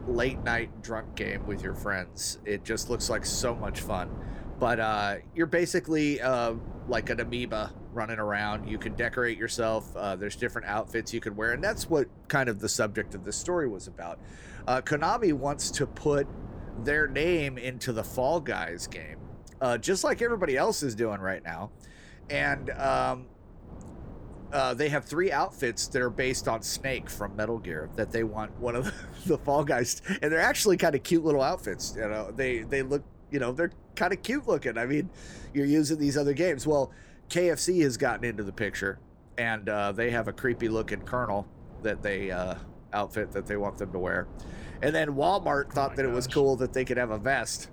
late night drunk game with your friends. It just looks like so much fun. But uh, you're basically uh like an amoeba running around. You can decorate yourself. Uh, there's different outfits you could wear, and that's what kind of the subject of this story was about. Uh, Konami wants to put their name into the Fall Guys game, uh, just like everybody else is doing right now. And um, uh, they have three outfits that are based on Snake from Metal Gear that they want one of the, the Fall guys, to, and they're actually kind of cute little outfits. You know, they they look, you know, they're kind of cute looking. I mean, you're using these other games. Well, KFC has gotten into the picture, and uh, they have a creepy looking Colonel that they uh, outfit that they want them to wear, and then Walmart thought oh that gosh. it was cool that they could have a vest